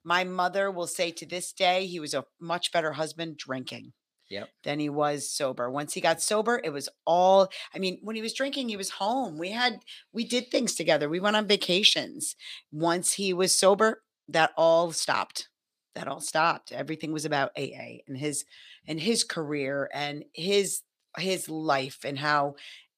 My mother will say to this day, he was a much better husband drinking yep then he was sober once he got sober it was all i mean when he was drinking he was home we had we did things together we went on vacations once he was sober that all stopped that all stopped everything was about aa and his and his career and his his life and how